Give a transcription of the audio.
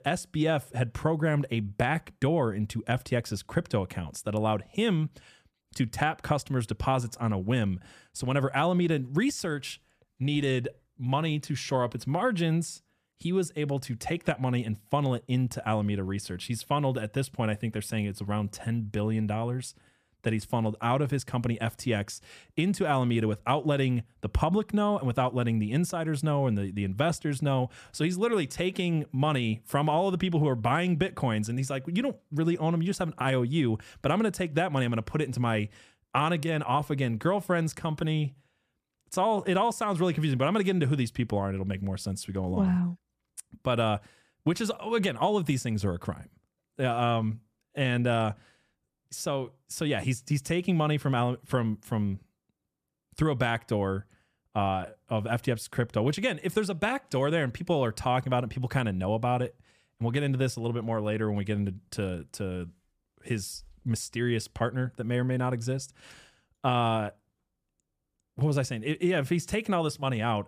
sbf had programmed a backdoor into ftx's crypto accounts that allowed him to tap customers deposits on a whim so whenever alameda research needed money to shore up its margins he was able to take that money and funnel it into alameda research he's funneled at this point i think they're saying it's around 10 billion dollars that he's funneled out of his company FTX into Alameda without letting the public know and without letting the insiders know and the, the investors know. So he's literally taking money from all of the people who are buying bitcoins and he's like well, you don't really own them you just have an IOU, but I'm going to take that money. I'm going to put it into my on again off again girlfriends company. It's all it all sounds really confusing, but I'm going to get into who these people are and it'll make more sense as we go along. Wow. But uh which is again all of these things are a crime. Yeah, um and uh so so yeah, he's he's taking money from from from through a back backdoor uh, of FDF's crypto. Which again, if there's a back door there, and people are talking about it, people kind of know about it. And we'll get into this a little bit more later when we get into to, to his mysterious partner that may or may not exist. Uh, what was I saying? It, it, yeah, if he's taking all this money out,